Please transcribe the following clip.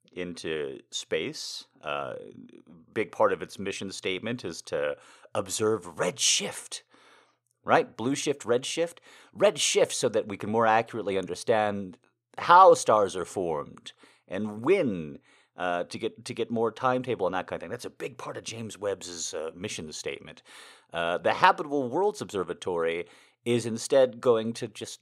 into space, a big part of its mission statement is to observe redshift, right? Blue shift, redshift. Redshift so that we can more accurately understand how stars are formed and when. Uh, to get to get more timetable and that kind of thing, that's a big part of James Webb's uh, mission statement. Uh, the Habitable Worlds Observatory is instead going to just